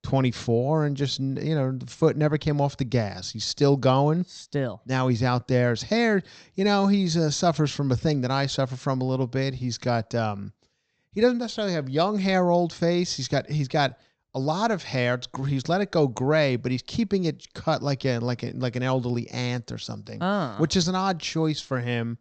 24 and just you know the foot never came off the gas he's still going still now he's out there his hair you know he uh, suffers from a thing that i suffer from a little bit he's got um he doesn't necessarily have young hair old face he's got he's got a lot of hair it's gr- he's let it go gray but he's keeping it cut like a like a, like an elderly ant or something uh. which is an odd choice for him